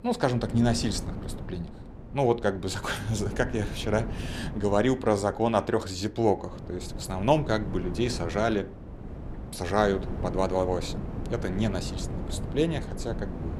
ну, скажем так, ненасильственных преступлений. Ну, вот как бы, как я вчера говорил про закон о трех зиплоках. То есть, в основном, как бы, людей сажали, сажают по 228. Это не насильственное преступление, хотя, как